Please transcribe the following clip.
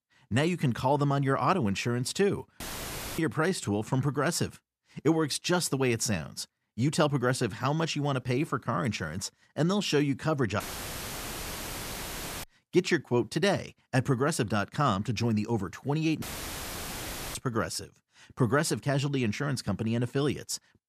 Now you can call them on your auto insurance too Your Price tool from Progressive. It works just the way it sounds. You tell Progressive how much you want to pay for car insurance, and they'll show you coverage Get your quote today at progressive.com to join the over 28 trust Progressive. Progressive Casualty Insurance Company and Affiliates.